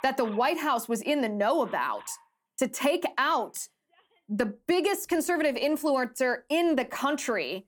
that the White House was in the know about. To take out the biggest conservative influencer in the country